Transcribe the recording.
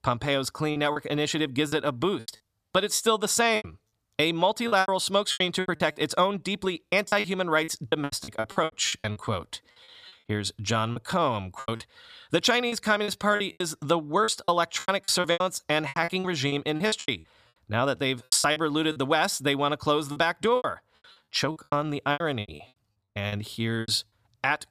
Pompeo's Clean Network Initiative gives it a boost, but it's still the same a multilateral smokescreen to protect its own deeply anti-human rights domestic approach end quote here's john mccomb quote the chinese communist party is the worst electronic surveillance and hacking regime in history now that they've cyber looted the west they want to close the back door choke on the irony and here's at